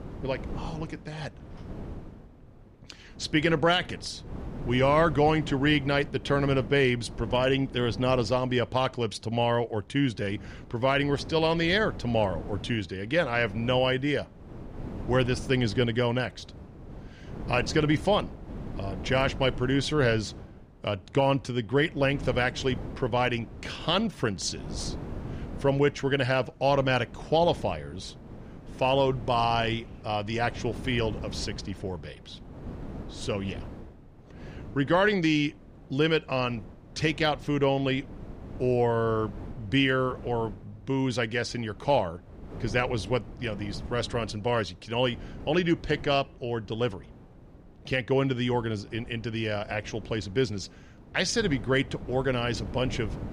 You're like, oh, look at that. Speaking of brackets. We are going to reignite the tournament of babes, providing there is not a zombie apocalypse tomorrow or Tuesday, providing we're still on the air tomorrow or Tuesday. Again, I have no idea where this thing is going to go next. Uh, it's going to be fun. Uh, Josh, my producer, has uh, gone to the great length of actually providing conferences from which we're going to have automatic qualifiers, followed by uh, the actual field of 64 babes. So, yeah regarding the limit on takeout food only or beer or booze i guess in your car cuz that was what you know these restaurants and bars you can only only do pickup or delivery can't go into the organiz- in, into the uh, actual place of business i said it would be great to organize a bunch of